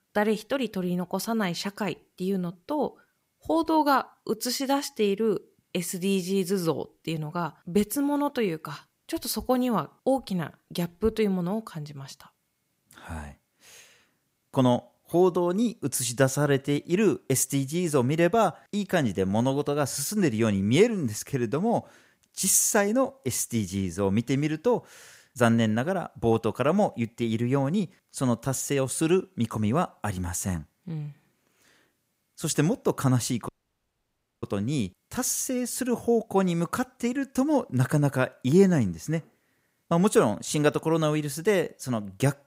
誰一人取り残さない社会っていうのと。報道が映し出している SDGs 像っていうのが別物というかちょっとそこには大きなギャップというものを感じました。はい、この報道に映し出されている SDGs を見ればいい感じで物事が進んでいるように見えるんですけれども実際の SDGs を見てみると残念ながら冒頭からも言っているようにその達成をする見込みはありません。うん。そしてもっと悲しいことに達成する方向に向かっているともなかなか言えないんですね、まあ、もちろん新型コロナウイルスでその逆